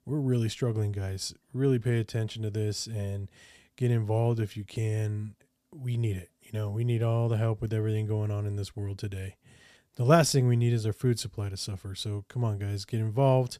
We're really struggling, guys. Really pay attention to this and get involved if you can. We need it. You know, we need all the help with everything going on in this world today. The last thing we need is our food supply to suffer. So come on, guys, get involved.